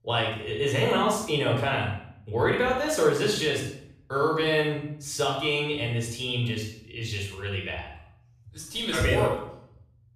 Like, is anyone else you know kind of worried about this, or is this just Urban sucking and this team just is just really bad? This team is I mean, horrible.